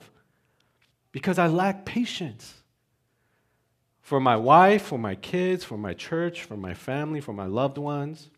because I lack patience for my wife, for my kids, for my church, for my family, for my loved ones.